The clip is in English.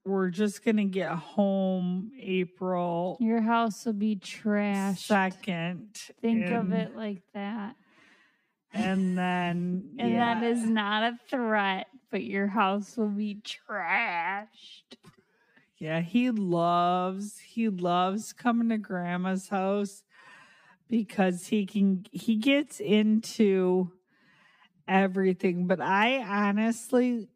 we're just gonna get home April. Your house will be trashed. Second, think of it like that. And then, and that is not a threat, but your house will be trashed. Yeah, he loves he loves coming to grandma's house because he can he gets into. Everything, but I honestly